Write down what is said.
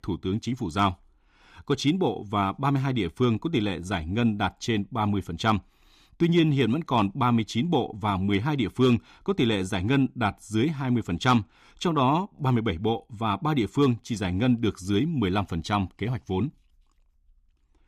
Thủ tướng Chính phủ giao. Có 9 bộ và 32 địa phương có tỷ lệ giải ngân đạt trên 30%. Tuy nhiên, hiện vẫn còn 39 bộ và 12 địa phương có tỷ lệ giải ngân đạt dưới 20%, trong đó 37 bộ và 3 địa phương chỉ giải ngân được dưới 15% kế hoạch vốn.